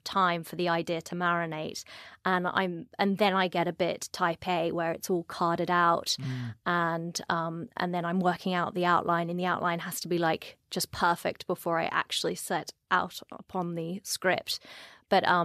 time for the idea to marinate and i'm and then i get a bit type a where it's all carded out mm. and um and then i'm working out the outline and the outline has to be like just perfect before i actually set out upon the script but